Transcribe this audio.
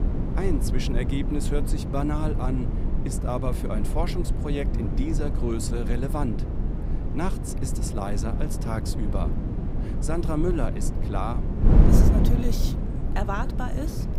Ein Zwischenergebnis hört sich banal an, ist aber für ein Forschungsprojekt in dieser Größe relevant. Nachts ist es leiser als tagsüber. Sandra Müller ist klar, dass es natürlich erwartbar ist,